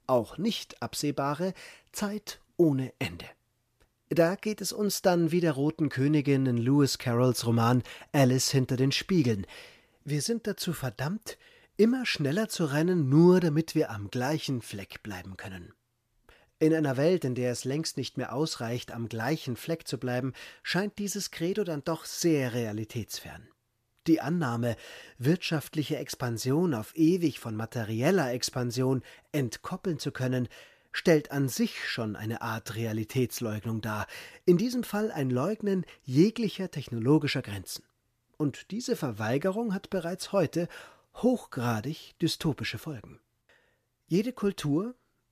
auch nicht absehbare Zeit ohne Ende. Da geht es uns dann wie der roten Königin in Lewis Carrolls Roman Alice hinter den Spiegeln. Wir sind dazu verdammt, immer schneller zu rennen, nur damit wir am gleichen Fleck bleiben können. In einer Welt, in der es längst nicht mehr ausreicht, am gleichen Fleck zu bleiben, scheint dieses Credo dann doch sehr realitätsfern. Die Annahme, wirtschaftliche Expansion auf ewig von materieller Expansion entkoppeln zu können, stellt an sich schon eine Art Realitätsleugnung dar, in diesem Fall ein Leugnen jeglicher technologischer Grenzen. Und diese Verweigerung hat bereits heute hochgradig dystopische Folgen. Jede Kultur,